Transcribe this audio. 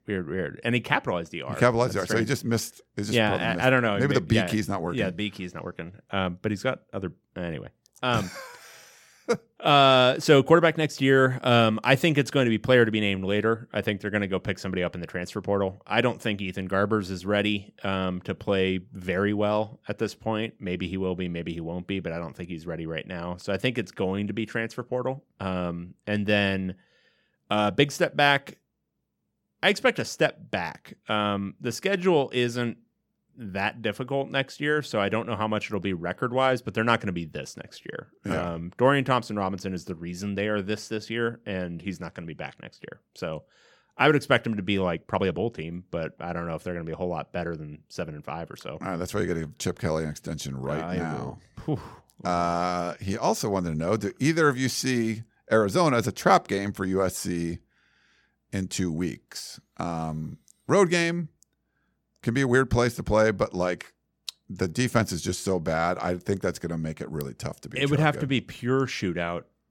weird, weird! And he capitalized the R. He capitalized the R. Strange. So he just missed. He just yeah, I, missed I don't know. The maybe, maybe the B yeah, key not working. Yeah, the B key is not working. Um, but he's got other anyway. Um Uh, so quarterback next year um, i think it's going to be player to be named later i think they're going to go pick somebody up in the transfer portal i don't think ethan garbers is ready um, to play very well at this point maybe he will be maybe he won't be but i don't think he's ready right now so i think it's going to be transfer portal um, and then a uh, big step back i expect a step back um, the schedule isn't that difficult next year, so I don't know how much it'll be record-wise, but they're not going to be this next year. Yeah. Um, Dorian Thompson Robinson is the reason they are this this year, and he's not going to be back next year. So, I would expect him to be like probably a bowl team, but I don't know if they're going to be a whole lot better than seven and five or so. All right, that's why you get a Chip Kelly an extension right yeah, now. Uh, he also wanted to know: Do either of you see Arizona as a trap game for USC in two weeks? Um, road game. Can be a weird place to play, but like the defense is just so bad. I think that's going to make it really tough to be. It would have to be pure shootout.